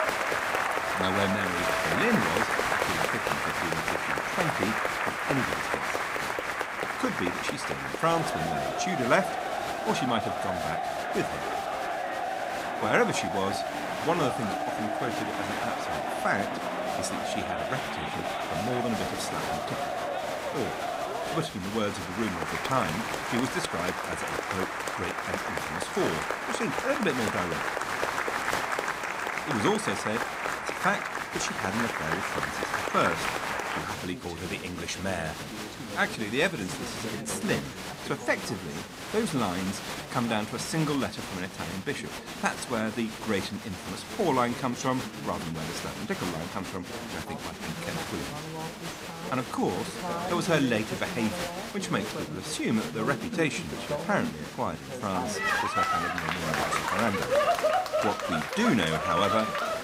Now, where Mary Boleyn was between 1515 and 1520 is anybody's guess. It could be that she stayed in France when Mary Tudor left, or she might have gone back with her. Wherever she was, one of the things often quoted as an absolute fact is that she had a reputation for more than a bit of slap and tickle. Or, to put it in the words of the rumour of the time, she was described as a quote, great and infamous whore, which seems a little bit more direct. It was also said, as a fact, that she had an affair with Francis I, who happily called her the English Mayor. Actually, the evidence of this is a bit slim. So, effectively, those lines come down to a single letter from an Italian bishop. That's where the great and infamous whore line comes from, rather than where the slap and tickle line comes from, which I think might have been Kenneth Williams. And of course, there was her later behaviour, which makes people assume that the reputation she apparently acquired in France was her kind of normal modus operandi. What we do know, however,